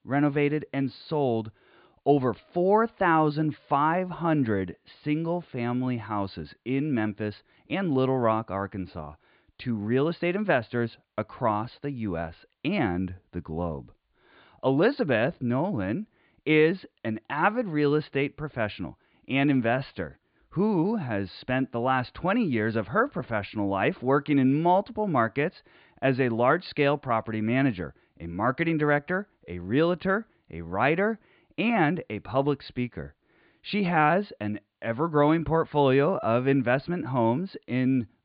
renovated, and sold over 4,500 single family houses in Memphis and Little Rock, Arkansas to real estate investors across the US and the globe. Elizabeth Nolan is an avid real estate professional and investor who has spent the last 20 years of her professional life working in multiple markets. As a large scale property manager, a marketing director, a realtor, a writer, and a public speaker. She has an ever growing portfolio of investment homes in